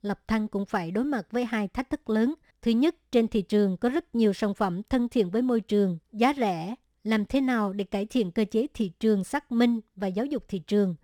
Lập Thăng cũng phải đối mặt với hai thách thức lớn. Thứ nhất, trên thị trường có rất nhiều sản phẩm thân thiện với môi trường, giá rẻ. Làm thế nào để cải thiện cơ chế thị trường xác minh và giáo dục thị trường?